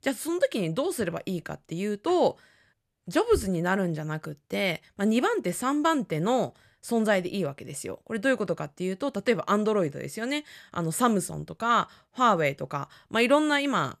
じゃあその時にどうすればいいかっていうとジョブズになるんじゃなくて、まあ、2番手3番手の存在でいいわけですよこれどういうことかっていうと例えばアンドロイドですよねあのサムソンとかファーウェイとかまあいろんな今